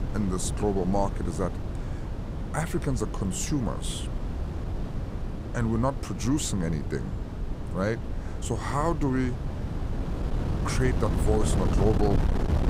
in this global market is that Africans are consumers and we're not producing anything, right? So, how do we create that voice in a global